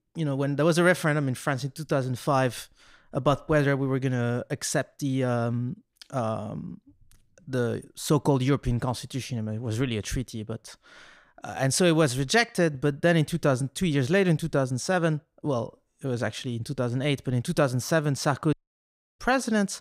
you know, when there was a referendum in France in two thousand five. About whether we were going to accept the um, um, the so-called European Constitution. I mean, it was really a treaty, but uh, and so it was rejected. But then in two thousand two years later, in two thousand seven, well, it was actually in two thousand eight, but in two thousand seven, Sarkozy president,